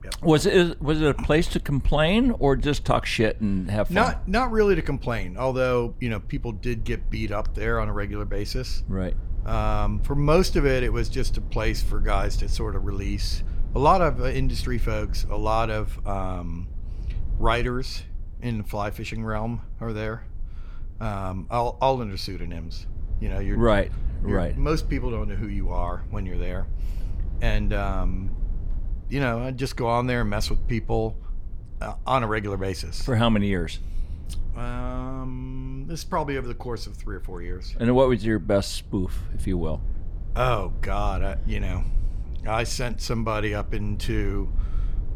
yep. Was it was it a place to complain or just talk shit and have fun? Not not really to complain. Although you know people did get beat up there on a regular basis. Right. Um, for most of it, it was just a place for guys to sort of release a lot of uh, industry folks, a lot of writers um, in the fly fishing realm are there. Um, all, all under pseudonyms, you know. You're, right, you're, right. Most people don't know who you are when you're there, and um, you know, I just go on there and mess with people uh, on a regular basis. For how many years? Um, this is probably over the course of three or four years. And what was your best spoof, if you will? Oh God, I, you know, I sent somebody up into